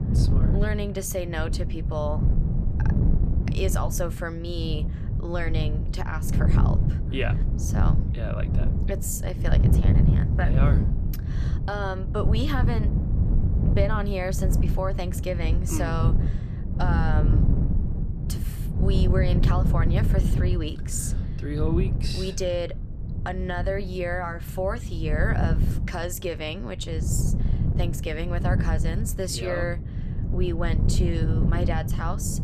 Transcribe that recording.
smart. Learning to say no to people is also for me learning to ask for help. Yeah. So, yeah, I like that. It's I feel like it's hand in hand. But, they are. Um, but we haven't been on here since before Thanksgiving. So, mm. um to f- we were in California for 3 weeks. 3 whole weeks. We did another year, our 4th year of giving, which is Thanksgiving with our cousins. This yep. year we went to my dad's house